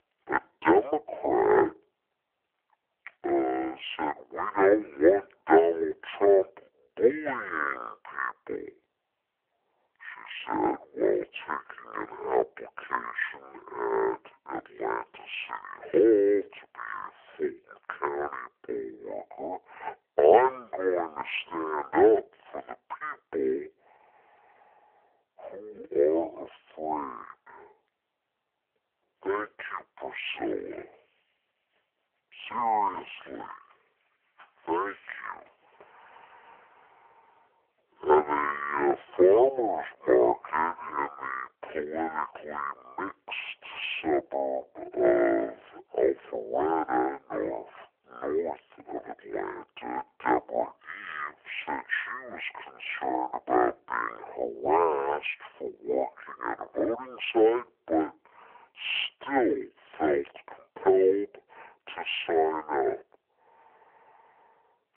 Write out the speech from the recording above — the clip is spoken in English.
a Democrat, uh, said, We don't want Donald Trump bullying people. She said while taking an application at Atlanta City Hall to be a Fulton County poll worker, I'm going to stand up for the people who are afraid. Thank you, Priscilla. Seriously, thank you. At a uh, farmer's market in the politically mixed suburb of Alpharetta, north, north of Atlanta, Deborah Eve said she was concerned about being harassed for working at a voting site, but still felt compelled to sign up.